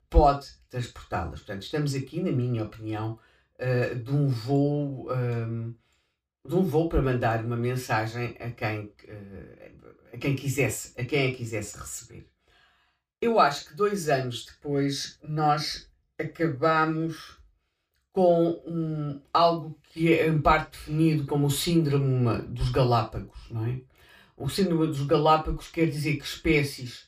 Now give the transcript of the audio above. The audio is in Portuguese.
pode transportá-las portanto estamos aqui, na minha opinião uh, de, um voo, uh, de um voo para mandar uma mensagem a quem, uh, a, quem quisesse, a quem a quisesse receber eu acho que dois anos depois nós acabamos com um, algo que é em parte definido como o síndrome dos galápagos, não é? O síndrome dos galápagos quer dizer que espécies